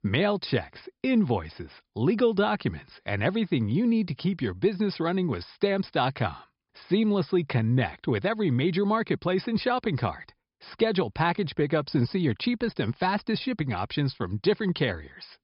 Mail checks, invoices, legal documents, and everything you need to keep your business running with Stamps.com seamlessly connect with every major marketplace and shopping cart. Schedule package pickups and see your cheapest and fastest shipping options from different carriers.